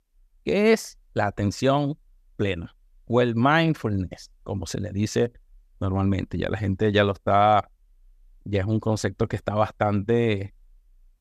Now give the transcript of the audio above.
que es la atención plena o el mindfulness, como se le dice normalmente. Ya la gente ya lo está, ya es un concepto que está bastante